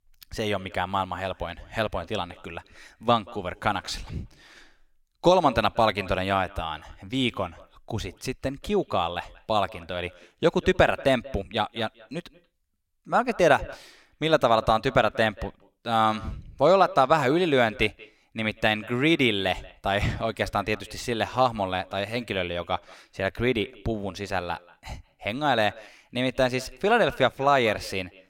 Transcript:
se ei ole mikään maailman helpoin, helpoin tilanne kyllä Vancouver Canucksilla. Kolmantena palkintona jaetaan viikon kusit sitten kiukaalle palkinto, eli joku typerä temppu, ja, ja, nyt mä oikein tiedä, millä tavalla tämä on typerä temppu. voi olla, että vähän ylilyönti, nimittäin Gridille tai oikeastaan tietysti sille hahmolle tai henkilölle, joka siellä Gridi-puvun sisällä hengailee, nimittäin siis Philadelphia Flyersin